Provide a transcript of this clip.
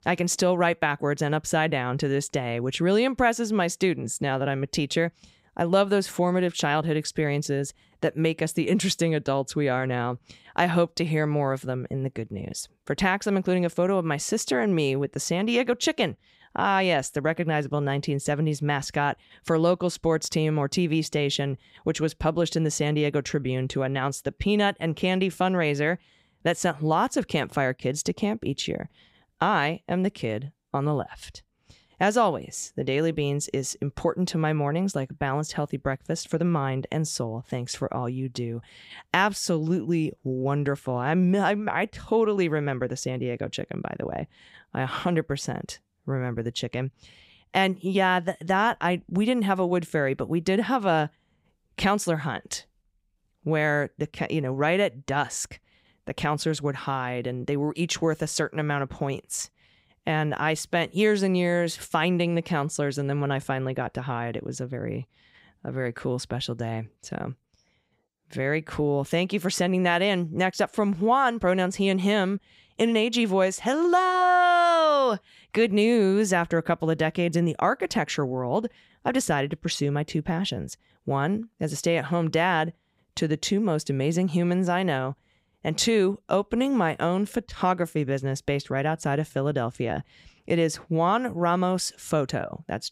I can still write backwards and upside down to this day, which really impresses my students now that I'm a teacher. I love those formative childhood experiences that make us the interesting adults we are now. I hope to hear more of them in the good news. For tax, I'm including a photo of my sister and me with the San Diego Chicken. Ah, yes, the recognizable 1970s mascot for a local sports team or TV station, which was published in the San Diego Tribune to announce the peanut and candy fundraiser that sent lots of campfire kids to camp each year. I am the kid on the left. As always, the Daily Beans is important to my mornings, like a balanced, healthy breakfast for the mind and soul. Thanks for all you do. Absolutely wonderful. I I totally remember the San Diego chicken. By the way, I hundred percent remember the chicken. And yeah, th- that I we didn't have a wood fairy, but we did have a counselor hunt, where the you know right at dusk, the counselors would hide, and they were each worth a certain amount of points. And I spent years and years finding the counselors. And then when I finally got to hide, it was a very, a very cool special day. So very cool. Thank you for sending that in. Next up from Juan, pronouns he and him in an A G voice. Hello. Good news. After a couple of decades in the architecture world, I've decided to pursue my two passions. One, as a stay-at-home dad to the two most amazing humans I know. And two, opening my own photography business based right outside of Philadelphia. It is Juan Ramos Photo. That's